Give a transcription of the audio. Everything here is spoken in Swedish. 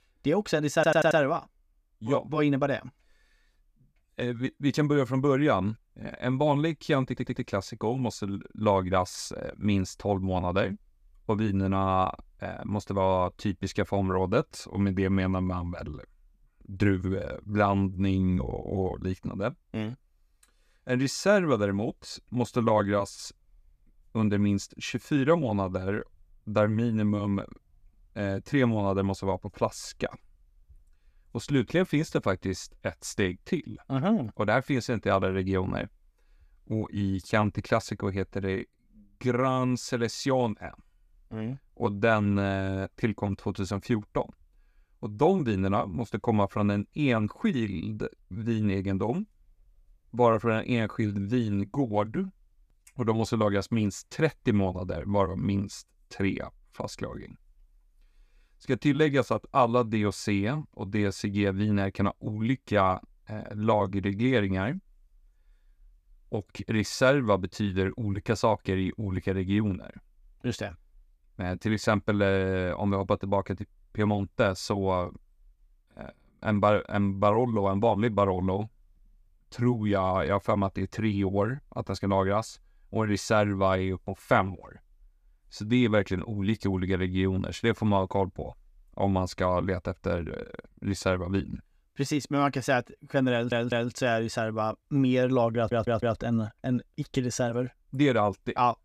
Det är också en dessert ja. Vad innebär det? Vi, vi kan börja från början. En vanlig Chianti måste lagras minst 12 månader. Och vinerna måste vara typiska för området. Och med det menar man väl druvblandning och, och liknande. Mm. En reserva däremot måste lagras under minst 24 månader där minimum eh, tre månader måste vara på flaska. Och slutligen finns det faktiskt ett steg till. Mm. Och där finns det här finns inte i alla regioner. Och i Chianti Classico heter det Grand Celessione. Mm. Och den eh, tillkom 2014. Och de vinerna måste komma från en enskild vinegendom. Bara från en enskild vingård. Och De måste lagras minst 30 månader varav minst tre Det Ska tilläggas att alla DOC och DCG viner kan ha olika eh, lagregleringar. Och reserva betyder olika saker i olika regioner. Just det. Men, till exempel eh, om vi hoppar tillbaka till Piemonte så en, bar- en Barolo, en vanlig Barolo, tror jag, jag har för mig att det är tre år att den ska lagras. Och en Reserva är upp på fem år. Så det är verkligen olika olika regioner, så det får man ha koll på om man ska leta efter Reserva-vin. Precis, men man kan säga att generellt så är Reserva mer lagrat än, än icke-reserver. Det är det alltid. Ja.